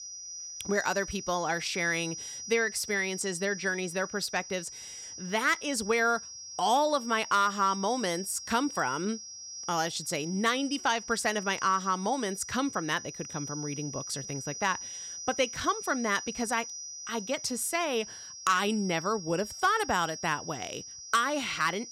where other people are sharing their experiences, their journeys, their perspectives. That is where all of my aha moments come from. Well, I should say, ninety-five percent of my aha moments come from that. They could come from reading books or things like that, but they come from that because I, I get to say, I never would have thought about it that way. I hadn't